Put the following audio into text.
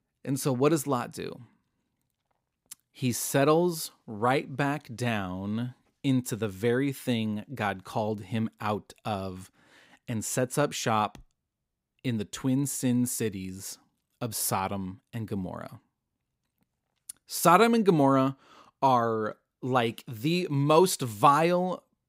And so, what does Lot do? He settles right back down into the very thing God called him out of and sets up shop in the twin sin cities of Sodom and Gomorrah. Sodom and Gomorrah are like the most vile